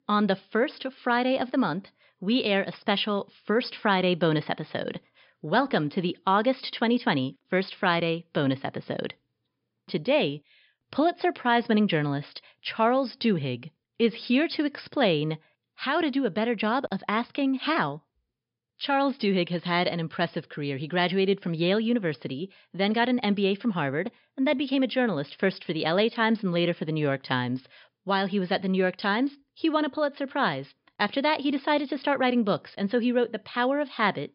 on the first Friday of the month, we air a special First Friday bonus episode. Welcome to the August 2020 First Friday bonus episode. Today, Pulitzer Prize winning journalist Charles Duhigg is here to explain how to do a better job of asking how. Charles Duhigg has had an impressive career. He graduated from Yale University, then got an MBA from Harvard, and then became a journalist, first for the LA Times and later for the New York Times. While he was at the New York Times, he won a Pulitzer Prize. After that, he decided to start writing books, and so he wrote The Power of Habit,